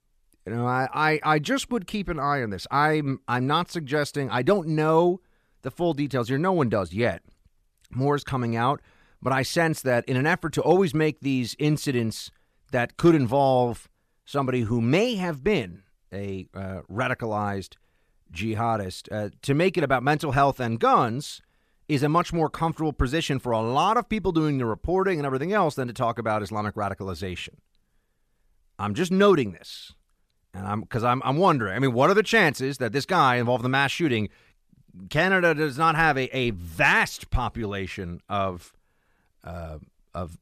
you know, I, I, I just would keep an eye on this. I'm, I'm not suggesting, I don't know the full details here. No one does yet. More is coming out. But I sense that in an effort to always make these incidents that could involve somebody who may have been a uh, radicalized jihadist, uh, to make it about mental health and guns is a much more comfortable position for a lot of people doing the reporting and everything else than to talk about Islamic radicalization. I'm just noting this. And I'm because I'm I'm wondering. I mean, what are the chances that this guy involved the mass shooting? Canada does not have a, a vast population of uh, of